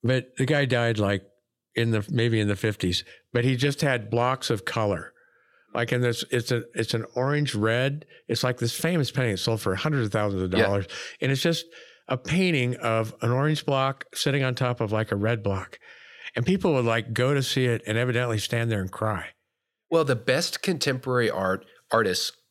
but the guy died like in the maybe in the 50s. But he just had blocks of color, like and this it's a it's an orange red. It's like this famous painting that sold for hundreds of thousands yeah. of dollars, and it's just. A painting of an orange block sitting on top of like a red block, and people would like go to see it and evidently stand there and cry. Well, the best contemporary art